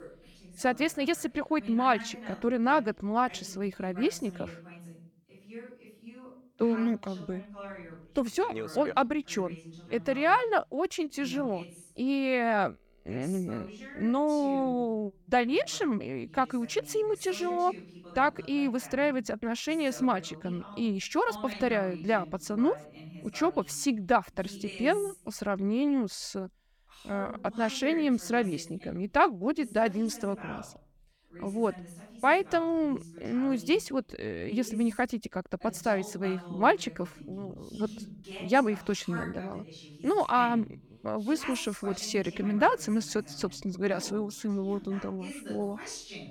Соответственно, если приходит мальчик, который на год младше своих ровесников, то, ну, как бы. Что все, он обречен. Это реально очень тяжело. И Но в дальнейшем, как и учиться ему тяжело, так и выстраивать отношения с мальчиком. И еще раз повторяю: для пацанов учеба всегда второстепенна по сравнению с отношением с ровесником. И так будет до 11 класса. Вот. Поэтому, ну здесь вот, если вы не хотите как-то подставить своих мальчиков, ну, вот я бы их точно не отдавала. Ну, а выслушав вот все рекомендации, мы все, собственно говоря, своего сына вот он там наш,